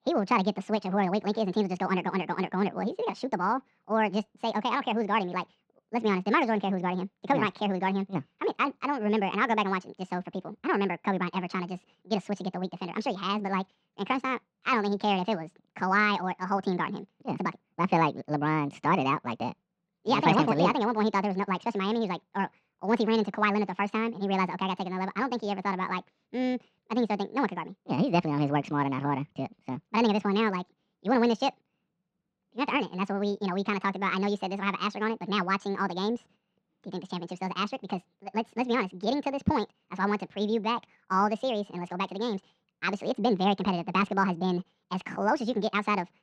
He will try to get the switch of whoever the weak link is, and teams will just go under, go under, go under, go under. Well, he's either got to shoot the ball or just say, okay, I don't care who's guarding me. Like, let's be honest, did Michael Jordan care who's guarding him? Did Kobe no. Bryant care who was guarding him? No. I mean, I, I don't remember, and I'll go back and watch just so for people. I don't remember Kobe Bryant ever trying to just get a switch to get the weak defender. I'm sure he has, but like in crunch time, I don't think he cared if it was Kawhi or a whole team guarding him. Yeah. It's a bucket. But I feel like LeBron started out like that. Yeah, I think, point, yeah I think at one point he thought there was no, like, especially Miami, he was like, or... Once he ran into Kawhi Leonard the first time, and he realized, okay, I got to take another level. I don't think he ever thought about like, mm, I think he started thinking, no one could guard me. Yeah, he's definitely on his work smarter, not harder tip. So, but I think at this point now, like, you want to win this chip, you have to earn it, and that's what we, you know, we kind of talked about. I know you said this will have an asterisk on it, but now watching all the games, do you think this championship still has an asterisk? Because let's let's be honest, getting to this point. That's so why I want to preview back all the series and let's go back to the games. Obviously, it's been very competitive. The basketball has been as close as you can get outside of